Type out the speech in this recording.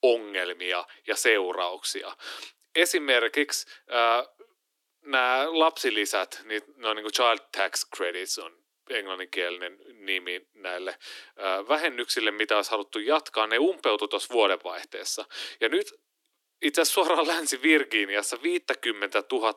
ongelmia ja seurauksia. Esimerkiksi nämä lapsilisät, niin ne on niin kuin child tax credits, on englanninkielinen nimi näille ää, vähennyksille, mitä olisi haluttu jatkaa, ne umpeutu tuossa vuodenvaihteessa. Ja nyt itse asiassa suoraan länsi-Virginiassa 50